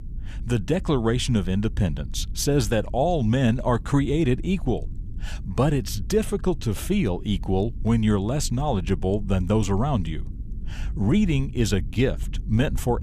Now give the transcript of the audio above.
The Declaration of Independence says that all men are created equal, but it's difficult to feel equal when you're less knowledgeable than those around you. Reading is a gift meant for